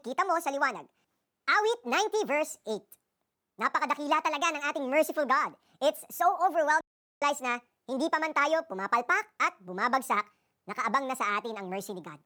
kita mo sa liwanag. Awit 90 verse 8 Napakadakila talaga ng ating merciful God. It's so overwhelming realize na hindi pa man tayo pumapalpak at bumabagsak, nakaabang na sa atin ang mercy ni God.